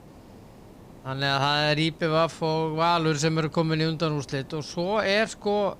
þannig að það er Ípi Vaff og Valur sem eru komin í undanhúsliðt og svo er sko